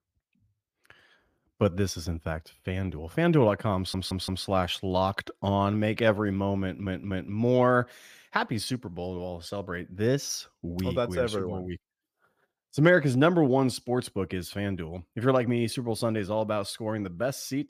But this is in fact FanDuel. FanDuel.com slash locked on. Make every moment more happy Super Bowl to all celebrate this week. Oh, that's we every one. week. It's America's number one sports book is FanDuel. If you're like me, Super Bowl Sunday is all about scoring the best seat